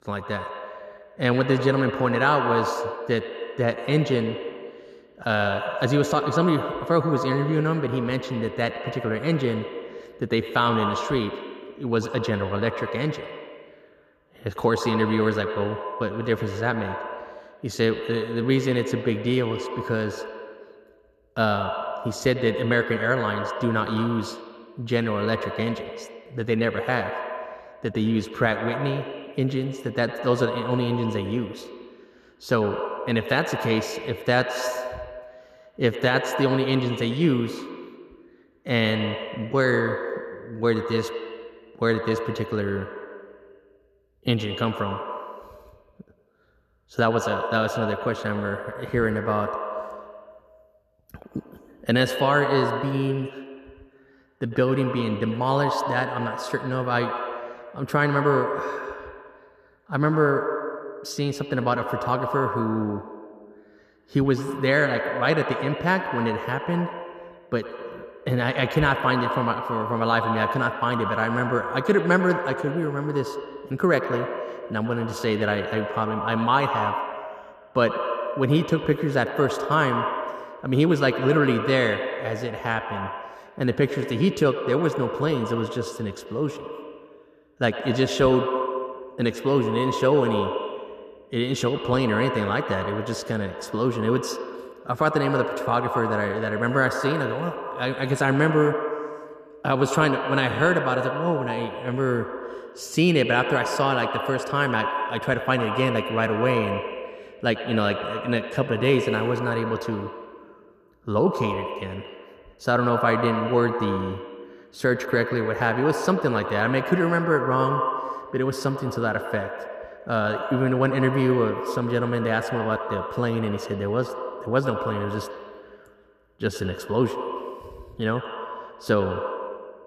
like that. And what this gentleman pointed out was that that engine, uh, as he was talking, somebody I forgot who was interviewing him, but he mentioned that that particular engine that they found in the street it was a general electric engine of course the interviewer was like well what, what difference does that make he said the, the reason it's a big deal is because uh, he said that american airlines do not use general electric engines that they never have that they use pratt whitney engines that, that those are the only engines they use so and if that's the case if that's if that's the only engines they use and where where did this where did this particular engine come from so that was a that was another question I remember hearing about and as far as being the building being demolished that I'm not certain of i I'm trying to remember I remember seeing something about a photographer who he was there like right at the impact when it happened. But and I, I cannot find it for my for for my life. I me mean, I could not find it, but I remember I could remember I could remember this incorrectly. And I'm willing to say that I, I probably I might have. But when he took pictures that first time, I mean he was like literally there as it happened. And the pictures that he took, there was no planes. It was just an explosion. Like it just showed an explosion. It didn't show any it didn't show a plane or anything like that. It was just kinda of explosion. It was I forgot the name of the photographer that I that I remember I seen. I go, well, I, I guess I remember. I was trying to when I heard about it, I was like whoa. When I remember seeing it, but after I saw it like the first time, I I tried to find it again like right away and like you know like in a couple of days, and I was not able to locate it again. So I don't know if I didn't word the search correctly or what have you. It was something like that. I mean, I could remember it wrong, but it was something to that effect. Uh, even one interview of some gentleman, they asked him about the plane, and he said there was there was no plane it was just just an explosion you know so